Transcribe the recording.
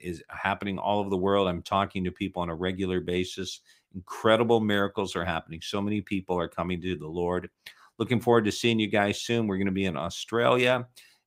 is happening all over the world i'm talking to people on a regular basis incredible miracles are happening so many people are coming to the lord looking forward to seeing you guys soon we're going to be in australia